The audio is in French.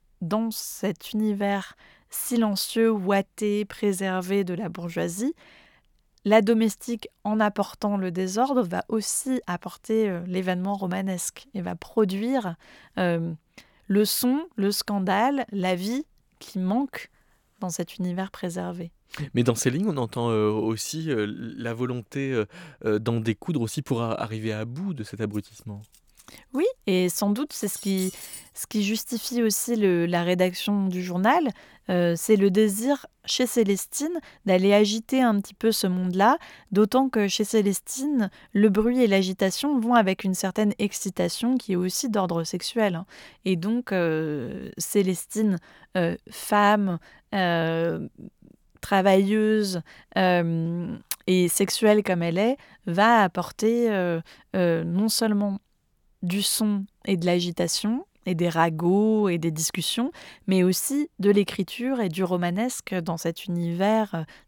dans cet univers. Silencieux, ouaté, préservé de la bourgeoisie, la domestique, en apportant le désordre, va aussi apporter l'événement romanesque et va produire euh, le son, le scandale, la vie qui manque dans cet univers préservé. Mais dans ces lignes, on entend aussi la volonté d'en découdre aussi pour arriver à bout de cet abrutissement. Oui, et sans doute c'est ce qui, ce qui justifie aussi le, la rédaction du journal, euh, c'est le désir chez Célestine d'aller agiter un petit peu ce monde-là, d'autant que chez Célestine, le bruit et l'agitation vont avec une certaine excitation qui est aussi d'ordre sexuel. Et donc euh, Célestine, euh, femme, euh, travailleuse euh, et sexuelle comme elle est, va apporter euh, euh, non seulement du son et de l'agitation et des ragots et des discussions, mais aussi de l'écriture et du romanesque dans cet univers